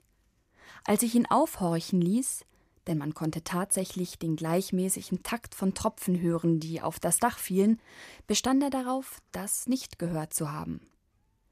Als ich ihn aufhorchen ließ, denn man konnte tatsächlich den gleichmäßigen Takt von Tropfen hören, die auf das Dach fielen, bestand er darauf, das nicht gehört zu haben.